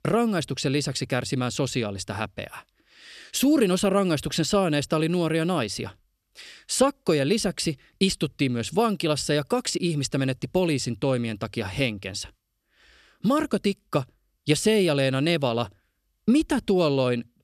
rangaistuksen lisäksi kärsimään sosiaalista häpeää. Suurin osa rangaistuksen saaneista oli nuoria naisia. Sakkojen lisäksi istuttiin myös vankilassa ja kaksi ihmistä menetti poliisin toimien takia henkensä. Marko Tikka ja Seija-Leena Nevala, mitä tuolloin